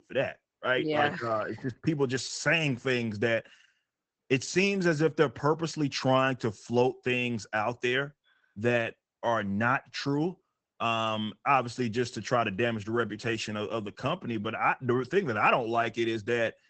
for that, right? Like uh, it's just people just saying things that it seems as if they're purposely trying to float things out there that are not true um obviously just to try to damage the reputation of, of the company but i the thing that i don't like it is that